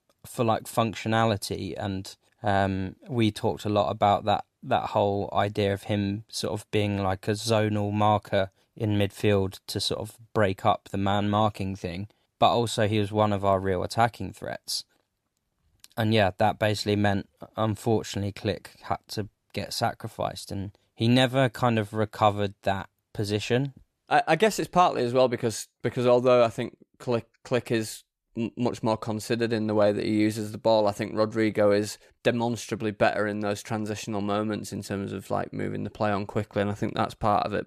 for like functionality and um we talked a lot about that that whole idea of him sort of being like a zonal marker in midfield to sort of break up the man marking thing but also he was one of our real attacking threats and yeah that basically meant unfortunately click had to get sacrificed and he never kind of recovered that position. I, I guess it's partly as well because because although I think click click is much more considered in the way that he uses the ball, I think Rodrigo is demonstrably better in those transitional moments in terms of like moving the play on quickly, and I think that's part of